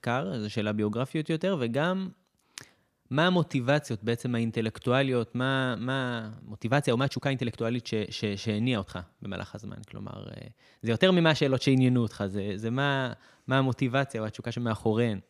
זו שאלה ביוגרפיות יותר, וגם מה המוטיבציות בעצם האינטלקטואליות, מה, מה המוטיבציה או מה התשוקה האינטלקטואלית שהניעה אותך במהלך הזמן. כלומר, זה יותר ממה השאלות שעניינו אותך, זה, זה מה, מה המוטיבציה או התשוקה שמאחוריהן.